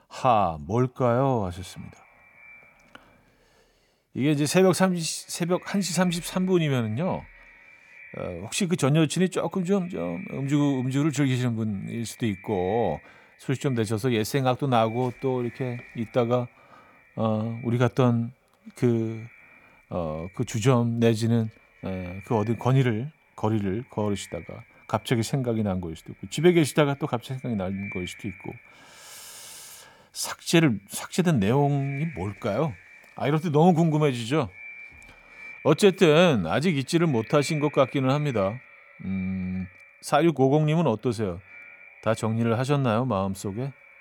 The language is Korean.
하, 뭘까요? 하셨습니다. 이게 이제 새벽 3시 새벽 1시 33분이면요. 어, 혹시 그전여친이 조금 좀, 좀 음주, 음주를 즐기시는 분일 수도 있고. 술시점 되셔서 옛 생각도 나고 또 이렇게 있다가, 어, 우리 갔던 그, 어, 그 주점 내지는, 어, 그 어디 거리를, 거리를 걸으시다가 갑자기 생각이 난 거일 수도 있고, 집에 계시다가 또 갑자기 생각이 난걸 수도 있고, 삭제를, 삭제된 내용이 뭘까요? 아, 이럴 때 너무 궁금해지죠? 어쨌든 아직 잊지를 못하신 것 같기는 합니다. 음, 사유고공님은 어떠세요? 다 정리를 하셨나요? 마음속에?